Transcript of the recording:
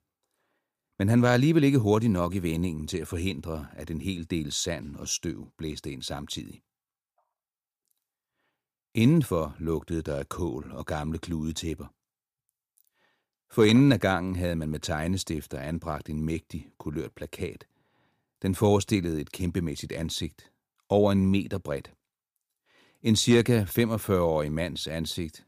Men han var alligevel ikke hurtig nok i vendingen til at forhindre, at en hel del sand og støv blæste ind samtidig. Indenfor lugtede der af kål og gamle kludetæpper. For enden af gangen havde man med tegnestifter anbragt en mægtig, kulørt plakat. Den forestillede et kæmpemæssigt ansigt, over en meter bredt. En cirka 45-årig mands ansigt